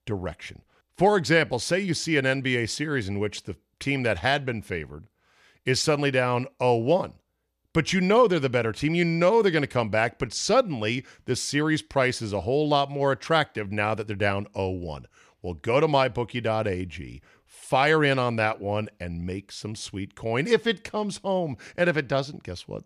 direction. For example, say you see an NBA series in which the team that had been favored is suddenly down 0-1. But you know they're the better team. You know they're going to come back. But suddenly, the series price is a whole lot more attractive now that they're down 0-1. Well, go to mybookie.ag fire in on that one and make some sweet coin if it comes home and if it doesn't guess what